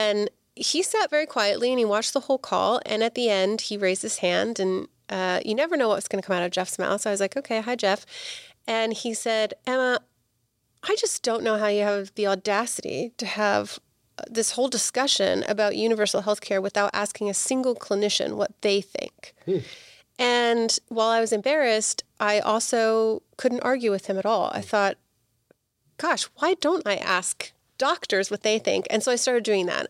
he sat very quietly and he watched the whole call. And at the end, he raised his hand, and uh, you never know what's going to come out of Jeff's mouth. So I was like, okay, hi, Jeff. And he said, Emma, I just don't know how you have the audacity to have this whole discussion about universal health care without asking a single clinician what they think. Mm. And while I was embarrassed, I also couldn't argue with him at all. I thought, gosh, why don't I ask? Doctors, what they think. And so I started doing that.